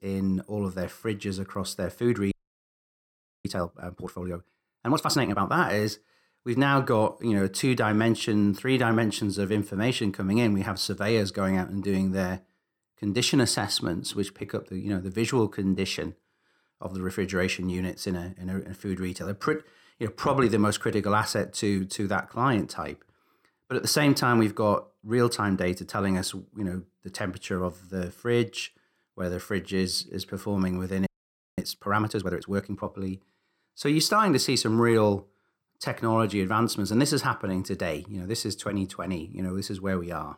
in all of their fridges across their food retail uh, portfolio and what's fascinating about that is We've now got you know two dimensions, three dimensions of information coming in. We have surveyors going out and doing their condition assessments, which pick up the you know the visual condition of the refrigeration units in a in, a, in a food retailer. You know, probably the most critical asset to to that client type. But at the same time, we've got real time data telling us you know the temperature of the fridge, whether the fridge is is performing within its parameters, whether it's working properly. So you're starting to see some real. Technology advancements, and this is happening today. You know, this is twenty twenty. You know, this is where we are.